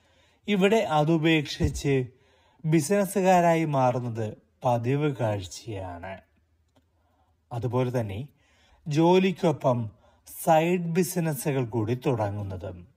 ഇവിടെ അതുപേക്ഷിച്ച് ബിസിനസ്സുകാരായി മാറുന്നത് പതിവ് കാഴ്ചയാണ് അതുപോലെ തന്നെ ജോലിക്കൊപ്പം സൈഡ് ബിസിനസ്സുകൾ കൂടി തുടങ്ങുന്നതും